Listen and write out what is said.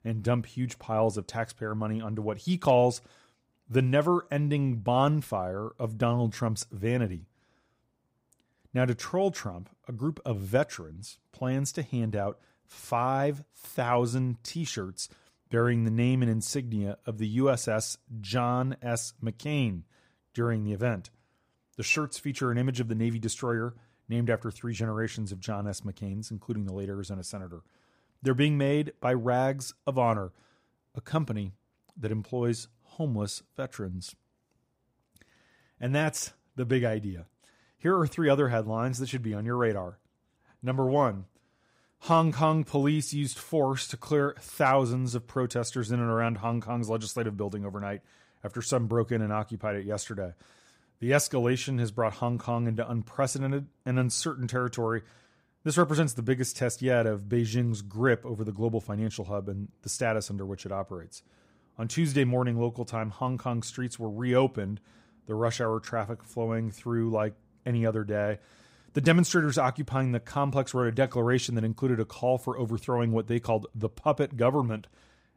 And dump huge piles of taxpayer money onto what he calls the never ending bonfire of Donald Trump's vanity. Now, to troll Trump, a group of veterans plans to hand out 5,000 T shirts bearing the name and insignia of the USS John S. McCain during the event. The shirts feature an image of the Navy destroyer named after three generations of John S. McCains, including the late Arizona Senator. They're being made by Rags of Honor, a company that employs homeless veterans. And that's the big idea. Here are three other headlines that should be on your radar. Number one Hong Kong police used force to clear thousands of protesters in and around Hong Kong's legislative building overnight after some broke in and occupied it yesterday. The escalation has brought Hong Kong into unprecedented and uncertain territory. This represents the biggest test yet of Beijing's grip over the global financial hub and the status under which it operates. On Tuesday morning, local time, Hong Kong streets were reopened, the rush hour traffic flowing through like any other day. The demonstrators occupying the complex wrote a declaration that included a call for overthrowing what they called the puppet government,